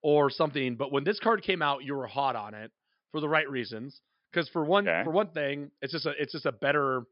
or something but when this card came out you were hot on it for the right reasons cuz for one okay. for one thing it's just a it's just a better